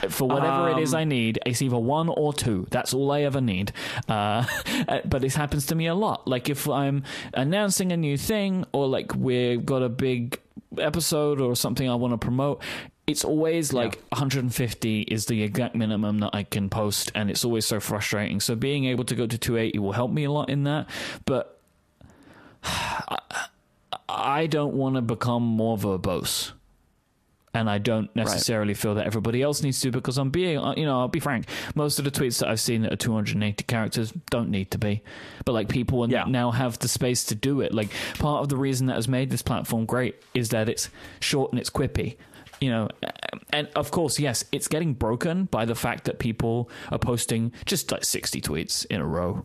for whatever um, it is I need, it's either one or two. That's all I ever need. Uh, but this happens to me a lot. Like if I'm announcing a new thing or like we've got a big episode or something I want to promote. It's always like yeah. 150 is the exact minimum that I can post, and it's always so frustrating. So, being able to go to 280 will help me a lot in that, but I don't want to become more verbose. And I don't necessarily right. feel that everybody else needs to because I'm being, you know, I'll be frank, most of the tweets that I've seen that are 280 characters don't need to be, but like people yeah. n- now have the space to do it. Like, part of the reason that has made this platform great is that it's short and it's quippy. You know, and of course, yes, it's getting broken by the fact that people are posting just like 60 tweets in a row